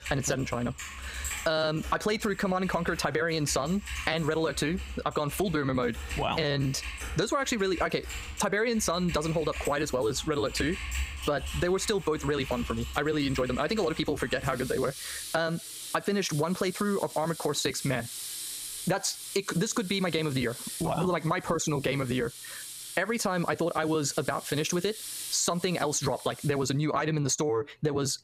and it's set in china um i played through Command and conquer tiberian sun and red alert 2 i've gone full boomer mode wow and those were actually really okay. Tiberian Sun doesn't hold up quite as well as Red Alert 2, but they were still both really fun for me. I really enjoyed them. I think a lot of people forget how good they were. Um, I finished one playthrough of Armored Core 6. Man, that's it. This could be my game of the year. Wow. Like my personal game of the year. Every time I thought I was about finished with it. Something else dropped. Like there was a new item in the store, there was